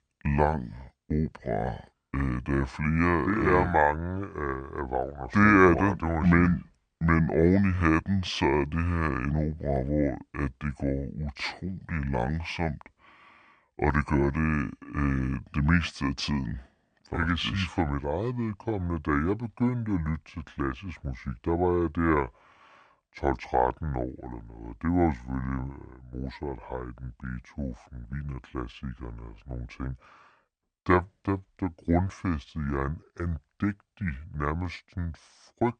lang opera. Uh, der er flere det er af, mange af, af Wagner's det opera. Er det. Det men, men oven i hatten, så er det her en opera, hvor at det går utrolig langsomt, og det gør det uh, det meste af tiden. Faktisk. Jeg kan sige for mit eget vedkommende, da jeg begyndte at lytte til klassisk musik, der var jeg der... 12-13 år eller noget. Det var jo selvfølgelig Mozart, Haydn, Beethoven, Wienerklassikerne og sådan nogle ting. Der, der, der grundfæstede jeg en andægtig, nærmest en